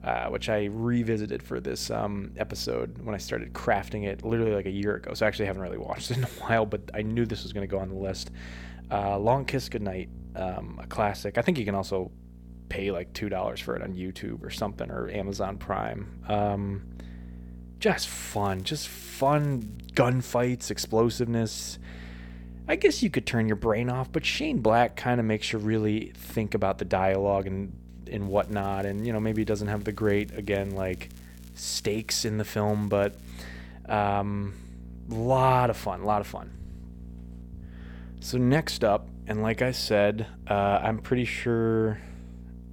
Uh, which I revisited for this um, episode when I started crafting it literally like a year ago. So I actually haven't really watched it in a while, but I knew this was going to go on the list. Uh, Long Kiss Goodnight, um, a classic. I think you can also pay like $2 for it on YouTube or something or Amazon Prime. Um, just fun, just fun gunfights, explosiveness. I guess you could turn your brain off, but Shane Black kind of makes you really think about the dialogue and and whatnot. And, you know, maybe it doesn't have the great again, like stakes in the film, but, um, a lot of fun, a lot of fun. So next up. And like I said, uh, I'm pretty sure